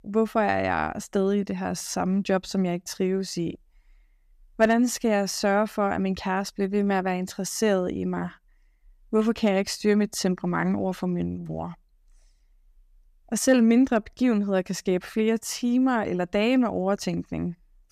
Hvorfor er jeg stadig i det her samme job, som jeg ikke trives i? Hvordan skal jeg sørge for, at min kæreste bliver ved med at være interesseret i mig? Hvorfor kan jeg ikke styre mit temperament over for min mor? Og selv mindre begivenheder kan skabe flere timer eller dage med overtænkning.